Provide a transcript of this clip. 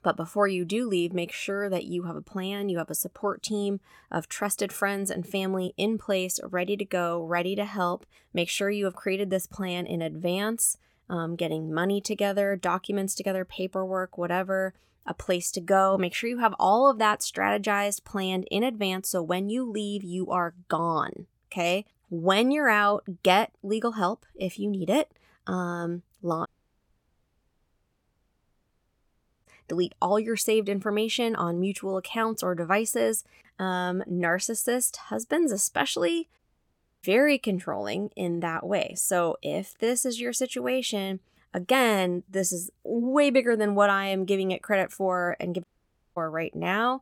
but before you do leave make sure that you have a plan you have a support team of trusted friends and family in place ready to go ready to help make sure you have created this plan in advance um, getting money together documents together paperwork whatever a place to go make sure you have all of that strategized planned in advance so when you leave you are gone okay when you're out get legal help if you need it um, law delete all your saved information on mutual accounts or devices um, narcissist husbands especially very controlling in that way so if this is your situation again this is way bigger than what i am giving it credit for and giving for right now